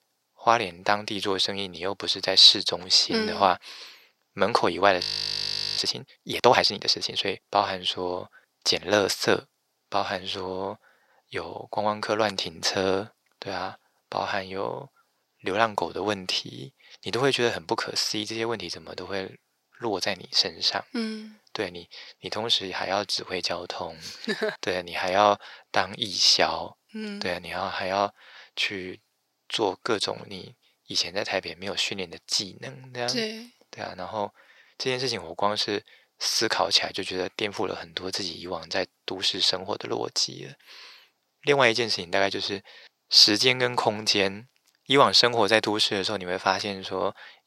花莲当地做生意，你又不是在市中心的话，嗯、门口以外的事情也都还是你的事情，所以包含说捡垃圾，包含说。有观光客乱停车，对啊，包含有流浪狗的问题，你都会觉得很不可思议，这些问题怎么都会落在你身上？嗯，对你，你同时还要指挥交通，对你还要当义消，嗯，对，你要还要去做各种你以前在台北没有训练的技能这样，对，对啊，然后这件事情我光是思考起来就觉得颠覆了很多自己以往在都市生活的逻辑另外一件事情，大概就是时间跟空间。以往生活在都市的时候，你会发现说